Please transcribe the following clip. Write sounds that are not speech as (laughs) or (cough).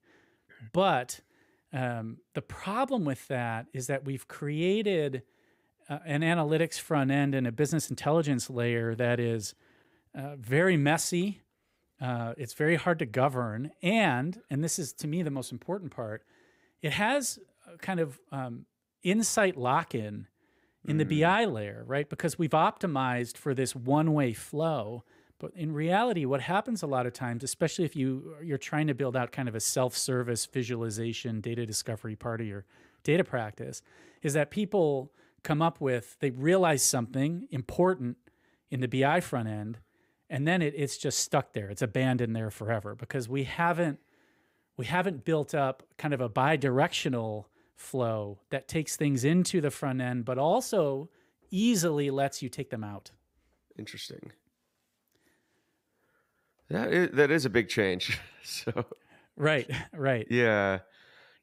But um, the problem with that is that we've created uh, an analytics front end and a business intelligence layer that is uh, very messy. Uh, it's very hard to govern and and this is to me the most important part it has a kind of um, insight lock-in in mm. the bi layer right because we've optimized for this one-way flow but in reality what happens a lot of times especially if you you're trying to build out kind of a self-service visualization data discovery part of your data practice is that people come up with they realize something important in the bi front end and then it, it's just stuck there. It's abandoned there forever because we haven't we haven't built up kind of a bi-directional flow that takes things into the front end, but also easily lets you take them out. Interesting. That that is a big change. (laughs) so right, right. Yeah,